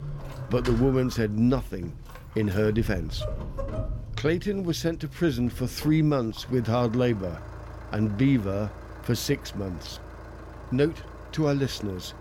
but the woman said nothing in her defence. Clayton was sent to prison for three months with hard labor, and Beaver for six months. Note to our listeners,